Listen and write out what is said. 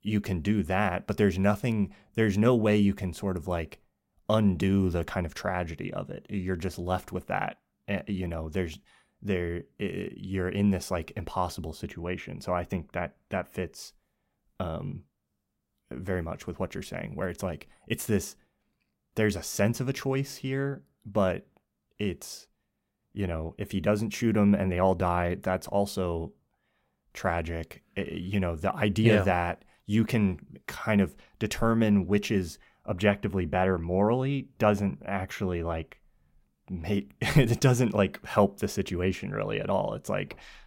you can do that but there's nothing there's no way you can sort of like undo the kind of tragedy of it you're just left with that and, you know there's there it, you're in this like impossible situation so i think that that fits um very much with what you're saying where it's like it's this there's a sense of a choice here but it's you know if he doesn't shoot them and they all die that's also Tragic, you know, the idea yeah. that you can kind of determine which is objectively better morally doesn't actually like make it, doesn't like help the situation really at all. It's like